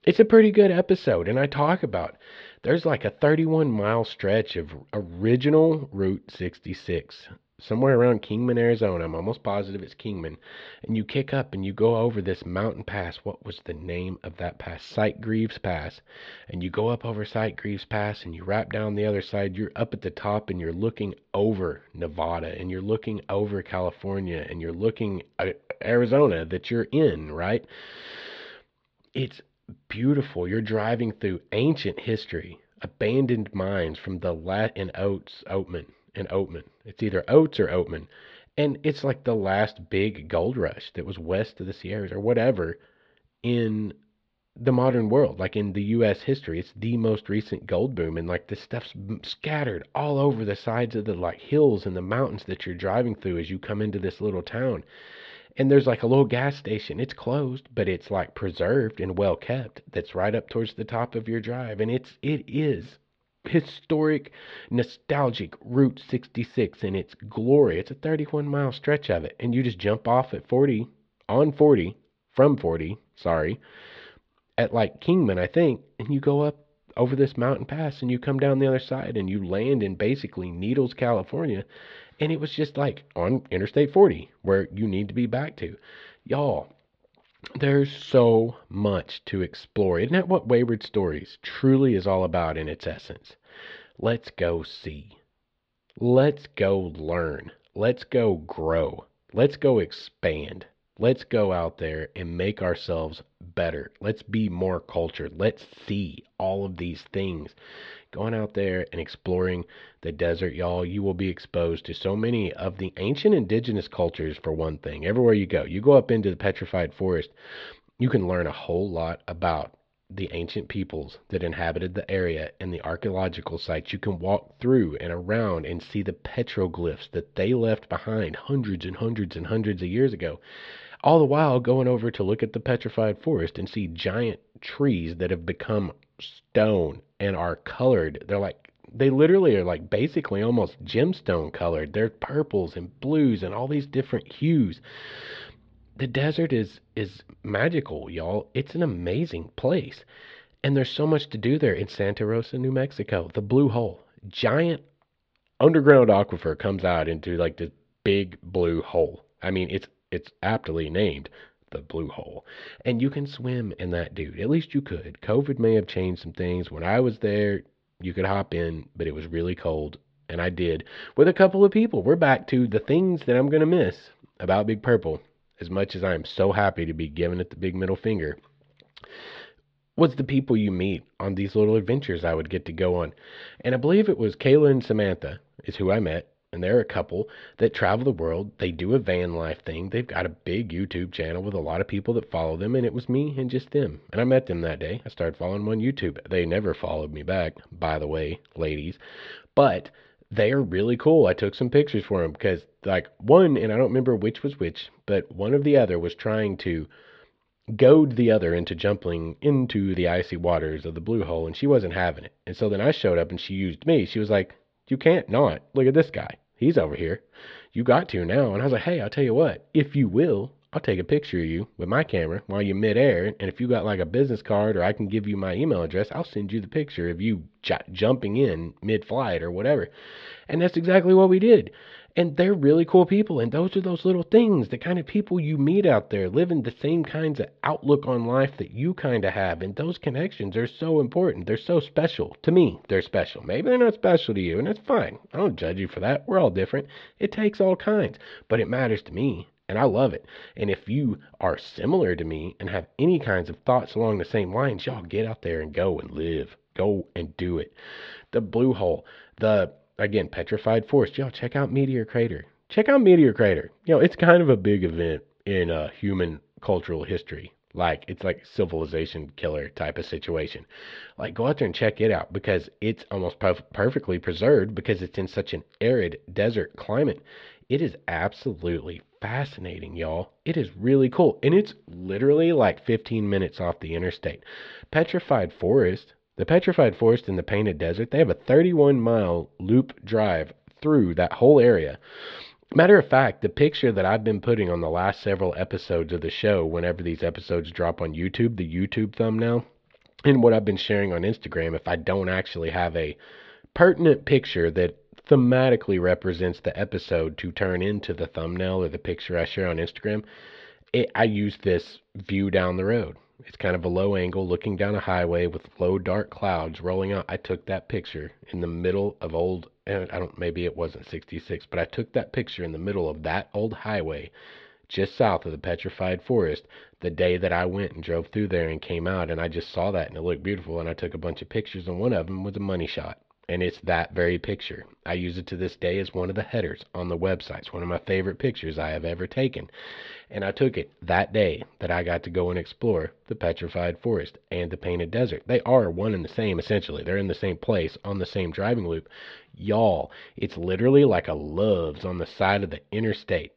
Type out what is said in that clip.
It's a pretty good episode, and I talk about there's like a 31 mile stretch of original Route 66. Somewhere around Kingman, Arizona, I'm almost positive it's Kingman, and you kick up and you go over this mountain pass. What was the name of that pass? Site Greaves Pass. And you go up over Site Greaves Pass and you wrap down the other side. You're up at the top and you're looking over Nevada and you're looking over California and you're looking at Arizona that you're in, right? It's beautiful. You're driving through ancient history, abandoned mines from the Latin oats, Oatman. And Oatman. It's either Oats or Oatman. And it's like the last big gold rush that was west of the Sierras or whatever in the modern world, like in the US history. It's the most recent gold boom. And like the stuff's scattered all over the sides of the like hills and the mountains that you're driving through as you come into this little town. And there's like a little gas station. It's closed, but it's like preserved and well kept that's right up towards the top of your drive. And it's, it is historic nostalgic route 66 in its glory it's a 31 mile stretch of it and you just jump off at 40 on 40 from 40 sorry at like Kingman I think and you go up over this mountain pass and you come down the other side and you land in basically needles California and it was just like on interstate 40 where you need to be back to y'all. There's so much to explore. Isn't that what Wayward Stories truly is all about in its essence? Let's go see. Let's go learn. Let's go grow. Let's go expand. Let's go out there and make ourselves better. Let's be more cultured. Let's see all of these things. Going out there and exploring the desert, y'all, you will be exposed to so many of the ancient indigenous cultures, for one thing. Everywhere you go, you go up into the petrified forest, you can learn a whole lot about the ancient peoples that inhabited the area and the archaeological sites. You can walk through and around and see the petroglyphs that they left behind hundreds and hundreds and hundreds of years ago all the while going over to look at the petrified forest and see giant trees that have become stone and are colored they're like they literally are like basically almost gemstone colored they're purples and blues and all these different hues the desert is is magical y'all it's an amazing place and there's so much to do there in santa rosa new mexico the blue hole giant underground aquifer comes out into like this big blue hole i mean it's it's aptly named the Blue Hole. And you can swim in that dude. At least you could. COVID may have changed some things. When I was there, you could hop in, but it was really cold. And I did, with a couple of people. We're back to the things that I'm gonna miss about Big Purple, as much as I am so happy to be giving it the big middle finger, was the people you meet on these little adventures I would get to go on. And I believe it was Kayla and Samantha is who I met. And there are a couple that travel the world. They do a van life thing. They've got a big YouTube channel with a lot of people that follow them. And it was me and just them. And I met them that day. I started following them on YouTube. They never followed me back. By the way, ladies, but they are really cool. I took some pictures for them because, like, one and I don't remember which was which, but one of the other was trying to goad the other into jumping into the icy waters of the blue hole, and she wasn't having it. And so then I showed up, and she used me. She was like, "You can't not look at this guy." He's over here. You got to now. And I was like, hey, I'll tell you what, if you will. I'll take a picture of you with my camera while you're midair. And if you got like a business card or I can give you my email address, I'll send you the picture of you j- jumping in mid-flight or whatever. And that's exactly what we did. And they're really cool people. And those are those little things, the kind of people you meet out there living the same kinds of outlook on life that you kind of have. And those connections are so important. They're so special to me. They're special. Maybe they're not special to you. And that's fine. I don't judge you for that. We're all different. It takes all kinds. But it matters to me. And I love it, and if you are similar to me and have any kinds of thoughts along the same lines y'all get out there and go and live go and do it the blue hole the again petrified forest y'all check out meteor crater check out meteor crater you know it's kind of a big event in uh human cultural history like it's like civilization killer type of situation like go out there and check it out because it's almost perf- perfectly preserved because it's in such an arid desert climate it is absolutely Fascinating, y'all. It is really cool. And it's literally like 15 minutes off the interstate. Petrified Forest, the Petrified Forest in the Painted Desert, they have a 31 mile loop drive through that whole area. Matter of fact, the picture that I've been putting on the last several episodes of the show, whenever these episodes drop on YouTube, the YouTube thumbnail, and what I've been sharing on Instagram, if I don't actually have a pertinent picture that thematically represents the episode to turn into the thumbnail or the picture i share on instagram it, i use this view down the road it's kind of a low angle looking down a highway with low dark clouds rolling out i took that picture in the middle of old and i don't maybe it wasn't 66 but i took that picture in the middle of that old highway just south of the petrified forest the day that i went and drove through there and came out and i just saw that and it looked beautiful and i took a bunch of pictures and one of them was a money shot and it's that very picture. I use it to this day as one of the headers on the websites, one of my favorite pictures I have ever taken. And I took it that day that I got to go and explore the petrified forest and the painted desert. They are one and the same, essentially. They're in the same place on the same driving loop. Y'all, it's literally like a loves on the side of the interstate.